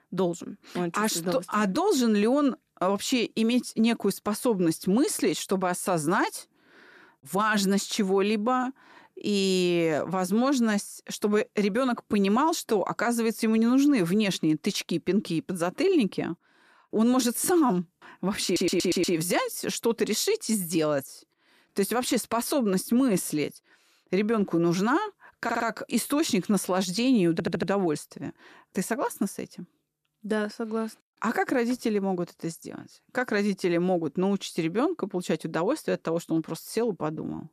должен. Он а, что, а должен ли он вообще иметь некую способность мыслить, чтобы осознать? важность чего-либо и возможность, чтобы ребенок понимал, что, оказывается, ему не нужны внешние тычки, пинки и подзатыльники. Он может сам вообще взять, что-то решить и сделать. То есть вообще способность мыслить ребенку нужна как источник наслаждения и удовольствия. Ты согласна с этим? Да, согласна. А как родители могут это сделать? Как родители могут научить ребенка получать удовольствие от того, что он просто сел и подумал?